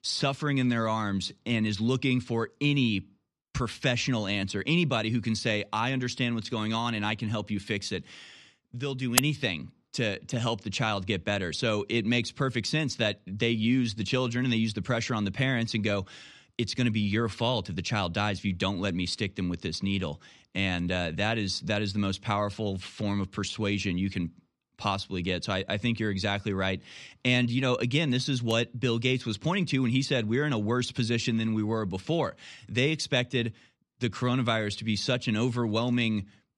suffering in their arms and is looking for any professional answer, anybody who can say, I understand what's going on and I can help you fix it. They'll do anything. To, to help the child get better, so it makes perfect sense that they use the children and they use the pressure on the parents and go, it's going to be your fault if the child dies if you don't let me stick them with this needle, and uh, that is that is the most powerful form of persuasion you can possibly get. So I, I think you're exactly right, and you know again this is what Bill Gates was pointing to when he said we're in a worse position than we were before. They expected the coronavirus to be such an overwhelming.